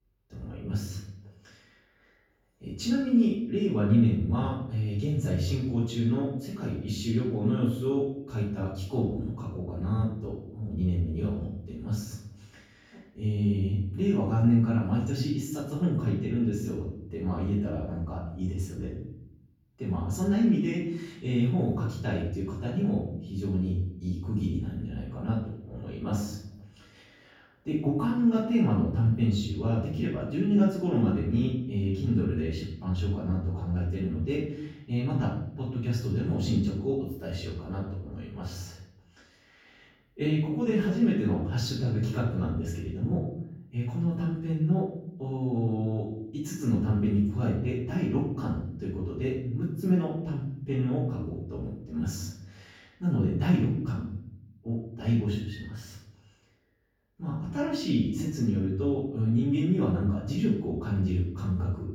と思います、えー、ちなみに令和2年は、えー、現在進行中の世界一周旅行の様子を書いた機構文を書こうかなと2年目には思っていますえー、令和元年から毎年一冊本書いてるんですよって、まあ、言えたらなんかいいですよねでまあそんな意味で、えー、本を書きたいっていう方にも非常にいい区切りなんじゃないかなと思います。で五感がテーマの短編集はできれば12月頃までに、えー、Kindle で出版しようかなと考えているので、えー、またポッドキャストでも進捗をお伝えしようかなと思います。ここで初めてのハッシュタグ企画なんですけれどもこの短編の5つの短編に加えて第6巻ということで6つ目の短編を書こうと思ってますなので第6巻を大募集しますまあ新しい説によると人間には何か磁力を感じる感覚